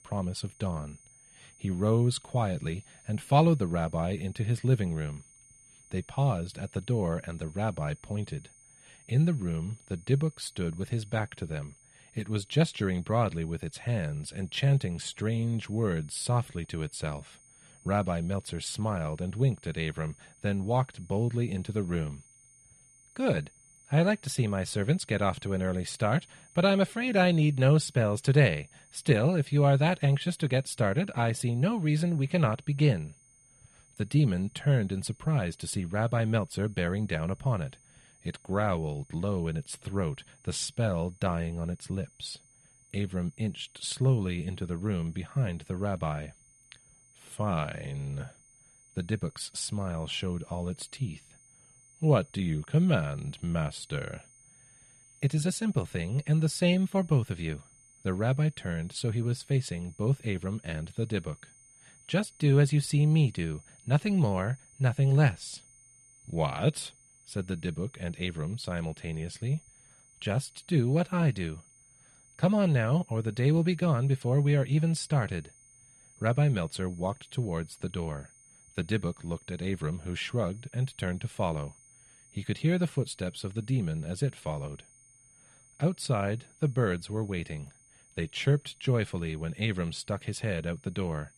promise of dawn. He rose quietly and followed the rabbi into his living room. They paused at the door and the rabbi pointed. In the room, the dibbuk stood with his back to them. It was gesturing broadly with its hands, and chanting strange words softly to itself. Rabbi Meltzer smiled and winked at Avram, then walked boldly into the room. Good! I like to see my servants get off to an early start, but I'm afraid I need no spells today. Still, if you are that anxious to get started, I see no reason we cannot begin. The demon turned in surprise to see Rabbi Meltzer bearing down upon it it growled low in its throat the spell dying on its lips avram inched slowly into the room behind the rabbi fine the dibbuk's smile showed all its teeth what do you command master. it is a simple thing and the same for both of you the rabbi turned so he was facing both avram and the dibbuk just do as you see me do nothing more nothing less what. Said the dibbuk and Avram simultaneously. Just do what I do. Come on now, or the day will be gone before we are even started. Rabbi Meltzer walked towards the door. The dibbuk looked at Avram, who shrugged and turned to follow. He could hear the footsteps of the demon as it followed. Outside, the birds were waiting. They chirped joyfully when Avram stuck his head out the door.